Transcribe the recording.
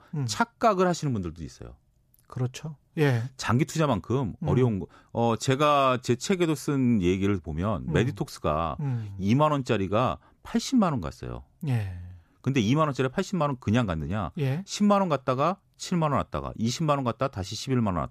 음. 착각을 하시는 분들도 있어요. 그렇죠. 예. 장기 투자만큼 음. 어려운 거. 어, 제가 제 책에도 쓴 얘기를 보면, 음. 메디톡스가 음. 2만원짜리가 80만원 갔어요. 예. 근데 2만원짜리 80만원 그냥 갔느냐? 예. 10만원 갔다가 (7만 원) 왔다가 (20만 원) 갔다 다시 (11만 원)